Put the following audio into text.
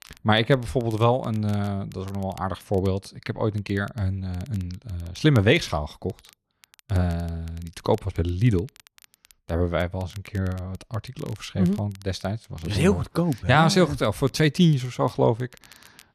maar ik heb bijvoorbeeld wel een. Uh, dat is ook nog wel een wel aardig voorbeeld. Ik heb ooit een keer een, een, een uh, slimme weegschaal gekocht. Uh, die te koop was bij Lidl. Daar hebben wij wel eens een keer het artikel over geschreven. Mm-hmm. Gewoon destijds was dat is heel wel... goedkoop. Hè? Ja, is heel goed. Voor 210 of zo, geloof ik.